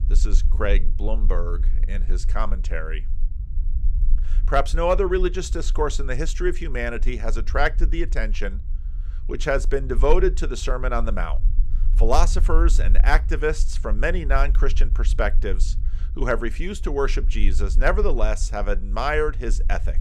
this is craig blumberg in his commentary. perhaps no other religious discourse in the history of humanity has attracted the attention which has been devoted to the sermon on the mount philosophers and activists from many non-christian perspectives who have refused to worship jesus nevertheless have admired his